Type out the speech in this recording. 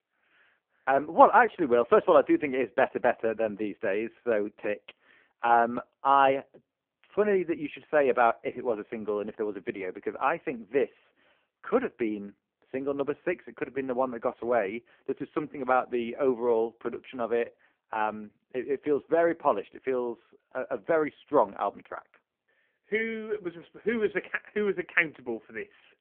um well actually well first of all i do think it is better better than these days so tick um i funny that you should say about if it was a single and if there was a video because i think this could have been single number six it could have been the one that got away this is something about the overall production of it um it, it feels very polished it feels a, a very strong album track who was who was who was accountable for this